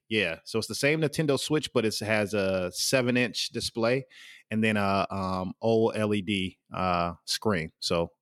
yeah so it's the same nintendo switch but it's, it has a seven inch display and then a um old led uh screen so